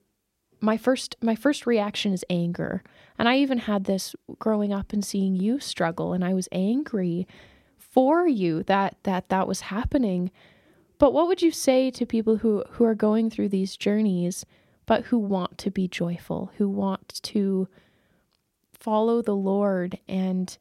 my first my first reaction is anger, and I even had this growing up and seeing you struggle, and I was angry you that that that was happening but what would you say to people who who are going through these journeys but who want to be joyful who want to follow the Lord and